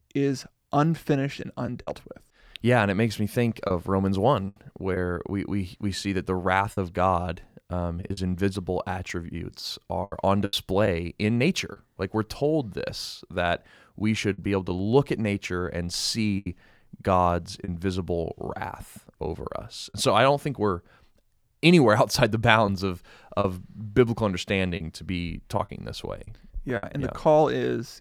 is unfinished and undealt with. yeah and it makes me think of romans 1 where we, we, we see that the wrath of god his um, invisible attributes are on display in nature like we're told this that we should be able to look at nature and see god's invisible wrath over us so i don't think we're. Anywhere outside the bounds of of biblical understanding to be talking this way, yeah. And yeah. the call is